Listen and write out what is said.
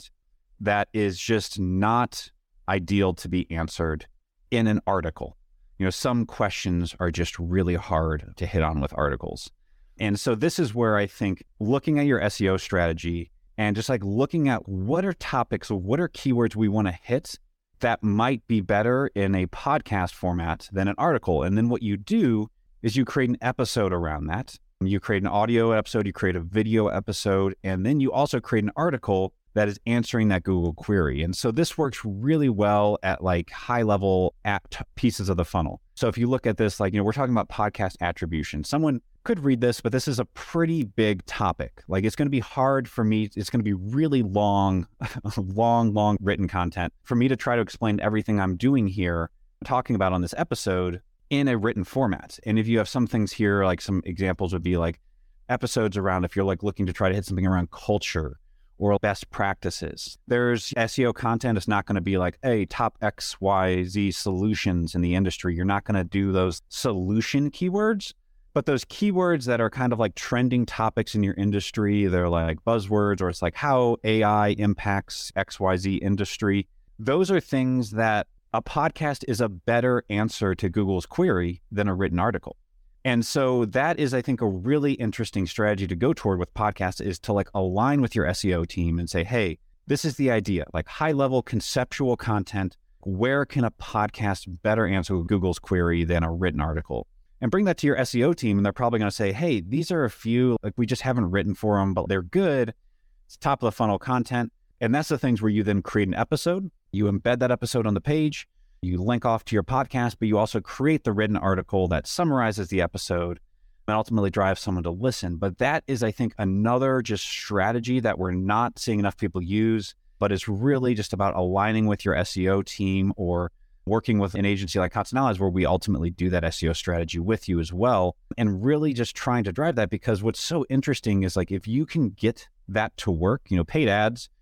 that is just not ideal to be answered in an article. You know some questions are just really hard to hit on with articles. And so this is where I think looking at your SEO strategy and just like looking at what are topics, what are keywords we want to hit that might be better in a podcast format than an article and then what you do is you create an episode around that you create an audio episode you create a video episode and then you also create an article that is answering that google query and so this works really well at like high level at pieces of the funnel so if you look at this like you know we're talking about podcast attribution someone could read this, but this is a pretty big topic. Like, it's going to be hard for me. It's going to be really long, long, long written content for me to try to explain everything I'm doing here, talking about on this episode in a written format. And if you have some things here, like some examples would be like episodes around if you're like looking to try to hit something around culture or best practices, there's SEO content. It's not going to be like a hey, top XYZ solutions in the industry, you're not going to do those solution keywords but those keywords that are kind of like trending topics in your industry they're like buzzwords or it's like how ai impacts xyz industry those are things that a podcast is a better answer to google's query than a written article and so that is i think a really interesting strategy to go toward with podcasts is to like align with your seo team and say hey this is the idea like high-level conceptual content where can a podcast better answer google's query than a written article and bring that to your SEO team. And they're probably going to say, Hey, these are a few, like we just haven't written for them, but they're good. It's top of the funnel content. And that's the things where you then create an episode, you embed that episode on the page, you link off to your podcast, but you also create the written article that summarizes the episode and ultimately drives someone to listen. But that is, I think, another just strategy that we're not seeing enough people use, but it's really just about aligning with your SEO team or Working with an agency like Constantalia is where we ultimately do that SEO strategy with you as well, and really just trying to drive that. Because what's so interesting is like if you can get that to work, you know, paid ads,